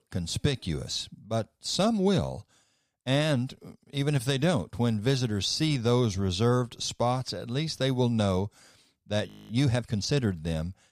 conspicuous, but some will. And even if they don't, when visitors see those reserved spots, at least they will know that you have considered them